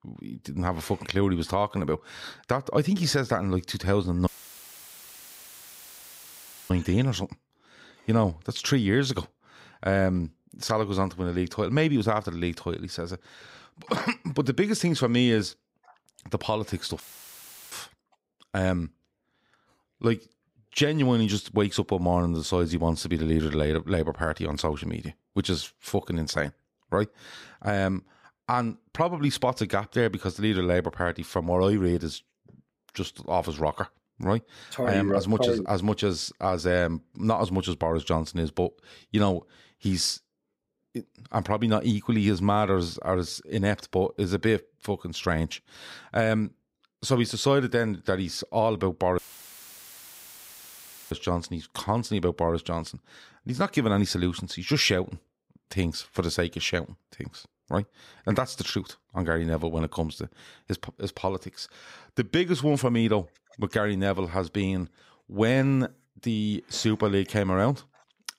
he didn't have a fucking clue what he was talking about? That I think he says that in like 2019 or something, you know, that's three years ago. Um Salah goes on to win the league title. Maybe it was after the league title, he says it. But the biggest things for me is the politics stuff. Um, like genuinely, just wakes up one morning and decides he wants to be the leader of the Labour Party on social media, which is fucking insane, right? Um, and probably spots a gap there because the leader of the Labour Party, from what I read, is just off as rocker, right? Um, as Rock, much as, as much as as um not as much as Boris Johnson is, but you know he's and probably not equally as mad or as, or as inept but is a bit fucking strange um so he's decided then that he's all about boris johnson he's constantly about boris johnson and he's not given any solutions he's just shouting things for the sake of shouting things right and that's the truth on gary neville when it comes to his his politics the biggest one for me though with gary neville has been when the super league came around